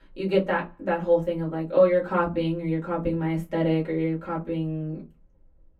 You get that, that whole thing of like, oh, you're copying, or you're copying my aesthetic, or you're copying